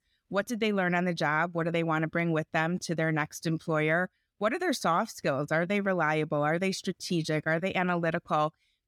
What did they learn on the job? What do they want to bring with them to their next employer? What are their soft skills? Are they reliable? Are they strategic? Are they analytical?